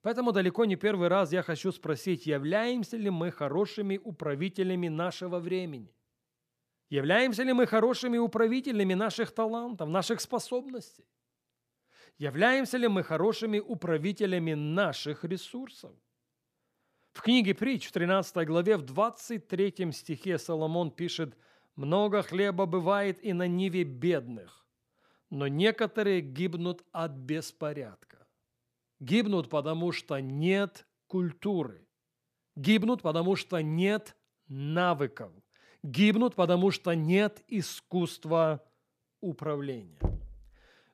Поэтому далеко не первый раз я хочу спросить, являемся ли мы хорошими управителями нашего времени? Являемся ли мы хорошими управителями наших талантов, наших способностей? Являемся ли мы хорошими управителями наших ресурсов? В книге Притч в 13 главе, в 23 стихе Соломон пишет ⁇ Много хлеба бывает и на ниве бедных, но некоторые гибнут от беспорядка. Гибнут потому что нет культуры. Гибнут потому что нет навыков. Гибнут потому что нет искусства управления.